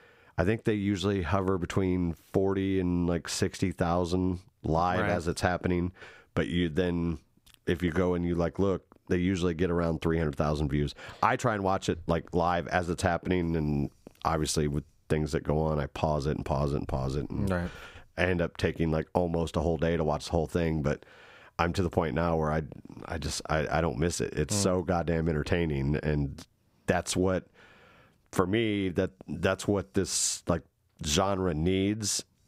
I think they usually hover between forty and like sixty thousand live right. as it's happening. But you then if you go and you like look, they usually get around three hundred thousand views. I try and watch it like live as it's happening and obviously with things that go on I pause it and pause it and pause it and right. end up taking like almost a whole day to watch the whole thing. But I'm to the point now where I I just I, I don't miss it. It's mm. so goddamn entertaining and that's what for me, that that's what this like genre needs.